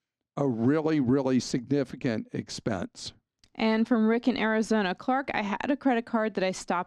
a really, really significant expense. And from Rick in Arizona Clark, I had a credit card that I